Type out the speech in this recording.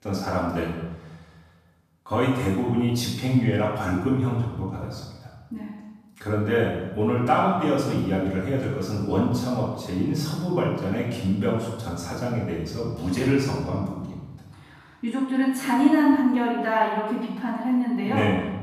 사람들 거의 대부분이 집행유예나 벌금형 정도 받았습니다. 네. 그런데 오늘 따로 떼어서 이야기를 해야 될 것은 원청 업체인 서부발전의 김병숙 전 사장에 대해서 무죄를 선고한 부분입니다 유족들은 잔인한 판결이다 이렇게 비판을 했는데요 네.